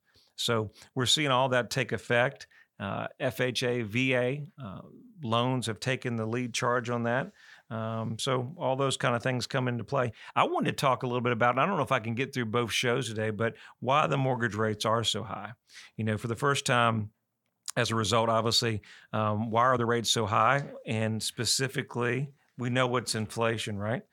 so we're seeing all that take effect uh, fha va uh, loans have taken the lead charge on that um, so all those kind of things come into play i wanted to talk a little bit about and i don't know if i can get through both shows today but why the mortgage rates are so high you know for the first time as a result obviously um, why are the rates so high and specifically we know what's inflation, right?